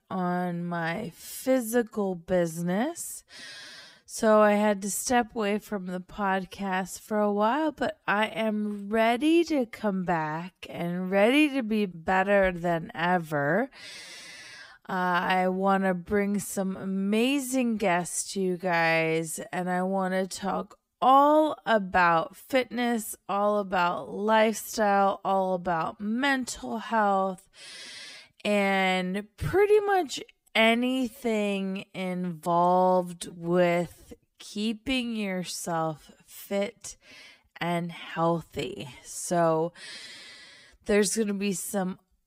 on my physical business. So I had to step away from the podcast for a while, but I am ready to come back and ready to be better than ever. Uh, I want to bring some amazing guests to you guys, and I want to talk all about fitness, all about lifestyle, all about mental health, and pretty much anything involved with keeping yourself fit and healthy. So, there's going to be some